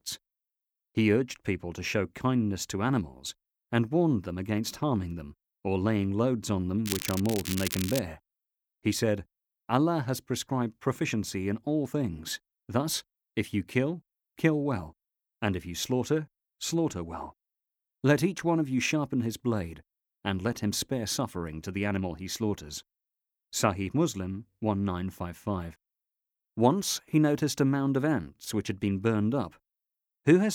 He urged people to show kindness to animals and warned them against harming them or laying loads on them which are more than they can bear. He said, "Allah has prescribed proficiency in all things. Thus, if you kill, kill well, and if you slaughter, slaughter well. Let each one of you sharpen his blade and let him spare suffering to the animal he slaughters. Sahih Muslim, 1955. Once he noticed a mound of ants which had been burned up. Who